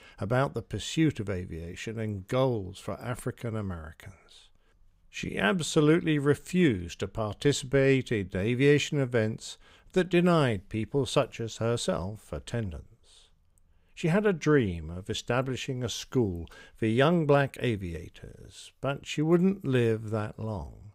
about the pursuit of aviation and goals for African Americans. She absolutely refused to participate in aviation events that denied people such as herself attendance. She had a dream of establishing a school for young black aviators, but she wouldn't live that long.